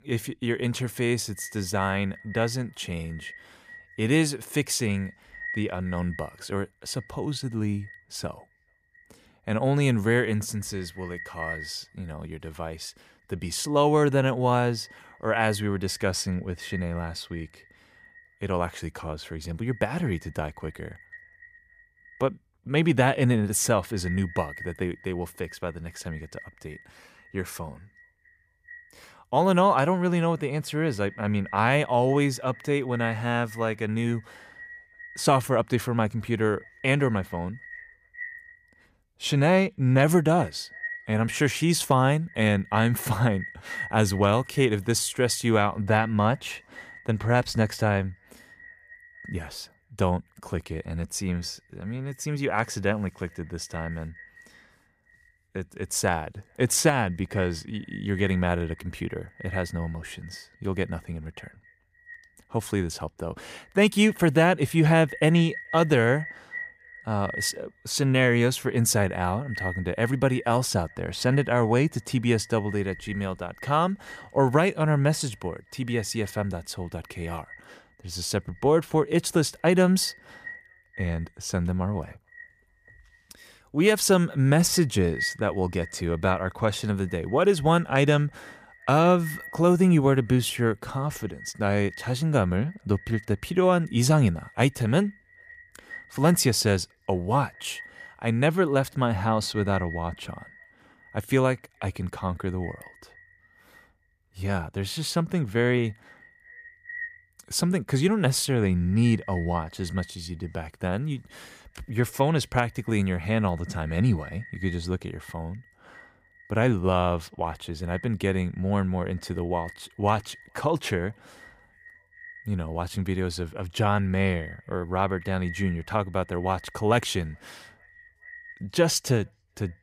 if your interface its design doesn't change it is fixing the unknown bugs or supposedly so and only in rare instances will it cause you know your device to be slower than it was or as we were discussing with Shane last week it'll actually cause for example your battery to die quicker but Maybe that in and of itself is a new bug that they, they will fix by the next time you get to update your phone. All in all, I don't really know what the answer is. I, I mean I always update when I have like a new software update for my computer and or my phone. shane never does, and I'm sure she's fine and I'm fine as well. Kate, if this stressed you out that much, then perhaps next time, yes. Don't click it. And it seems, I mean, it seems you accidentally clicked it this time. And it, it's sad. It's sad because y- you're getting mad at a computer. It has no emotions. You'll get nothing in return. Hopefully, this helped, though. Thank you for that. If you have any other uh, s- scenarios for Inside Out, I'm talking to everybody else out there. Send it our way to tbsdoubleday.gmail.com or write on our message board, tbsefm.soul.kr. There's a separate board for itch list items and send them our way. We have some messages that we'll get to about our question of the day. What is one item of clothing you wear to boost your confidence? Valencia says, A watch. I never left my house without a watch on. I feel like I can conquer the world. Yeah, there's just something very. Something because you don't necessarily need a watch as much as you did back then. You, your phone is practically in your hand all the time anyway. You could just look at your phone. But I love watches, and I've been getting more and more into the watch watch culture. You know, watching videos of, of John Mayer or Robert Downey Jr. talk about their watch collection, just to to